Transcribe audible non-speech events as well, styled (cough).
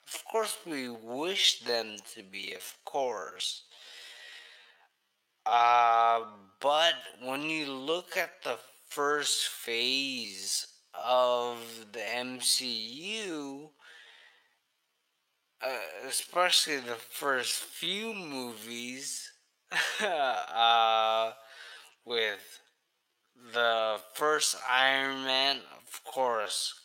Of course, we wish them to be. Of course, uh, but when you look at the first phase of the MCU, uh, especially the first few movies, (laughs) uh, with the first Iron Man, of course,